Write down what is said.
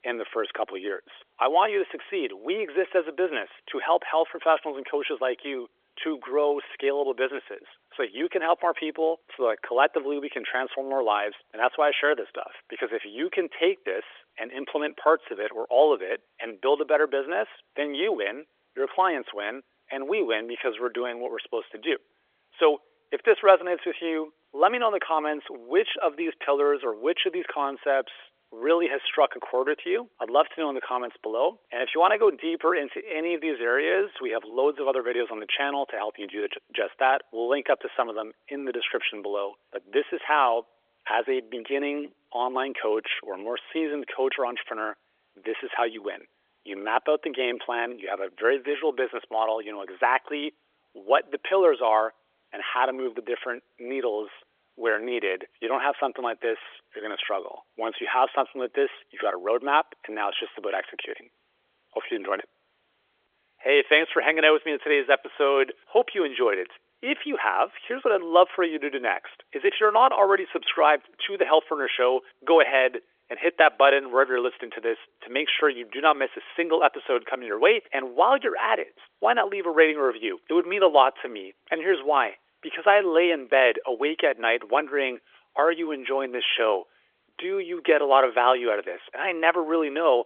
in the first couple of years i want you to succeed we exist as a business to help health professionals and coaches like you to grow scalable businesses so that you can help more people so that collectively we can transform our lives and that's why i share this stuff because if you can take this and implement parts of it or all of it and build a better business then you win your clients win and we win because we're doing what we're supposed to do so if this resonates with you let me know in the comments which of these pillars or which of these concepts Really has struck a chord to you? I'd love to know in the comments below. And if you want to go deeper into any of these areas, we have loads of other videos on the channel to help you do just that. We'll link up to some of them in the description below. But this is how, as a beginning online coach or more seasoned coach or entrepreneur, this is how you win. You map out the game plan. You have a very visual business model. You know exactly what the pillars are and how to move the different needles. Where needed. If you don't have something like this, you're gonna struggle. Once you have something like this, you've got a roadmap and now it's just about executing. Hope you enjoyed it. Hey, thanks for hanging out with me in today's episode. Hope you enjoyed it. If you have, here's what I'd love for you to do next is if you're not already subscribed to the Health Burner Show, go ahead and hit that button wherever you're listening to this to make sure you do not miss a single episode coming your way. And while you're at it, why not leave a rating or review? It would mean a lot to me. And here's why. Because I lay in bed awake at night wondering, are you enjoying this show? Do you get a lot of value out of this? And I never really know